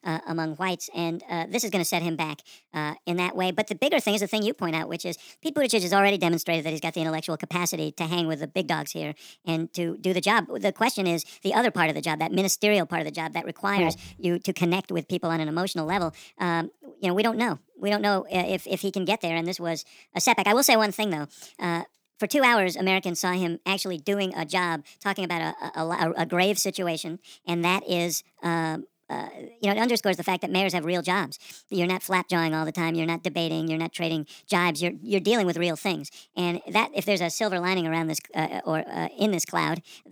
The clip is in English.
uh, among whites. And uh, this is going to set him back uh, in that way. But the bigger thing is the thing you point out, which is Pete Buttigieg has already demonstrated that he's got the intellectual capacity to hang with the big dogs here and to do the job. The question is the other part of the job, that ministerial part of the job that requires right. you to connect with people on an emotional level. Um, you know, we don't know. We don't know if if he can get there, and this was a setback. I will say one thing though: uh, for two hours, Americans saw him actually doing a job, talking about a a, a, a grave situation, and that is, uh, uh, you know, it underscores the fact that mayors have real jobs. You're not flapjawing all the time. You're not debating. You're not trading jibes. You're you're dealing with real things. And that, if there's a silver lining around this uh, or uh, in this cloud,